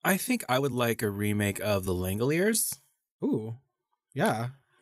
I think I would like a remake of the Lingoliers. Ooh. Yeah.